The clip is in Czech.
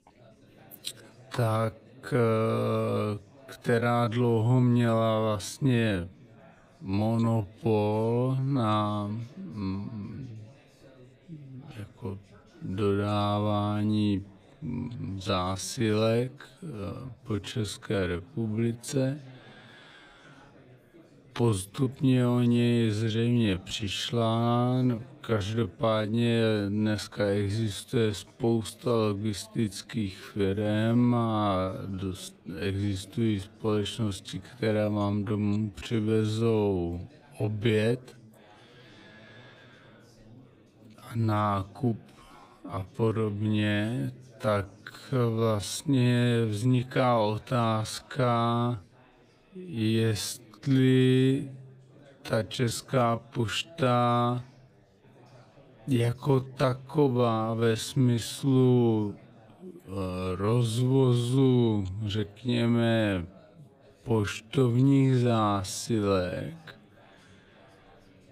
tak, která dlouho měla vlastně monopol na jako dodávání zásilek po České republice, postupně o něj zřejmě přišla. Každopádně dneska existuje spousta logistických firm a existují společnosti, které vám domů přivezou oběd a nákup a podobně, tak vlastně vzniká otázka, jestli ta česká pošta jako taková ve smyslu rozvozu, řekněme, poštovních zásilek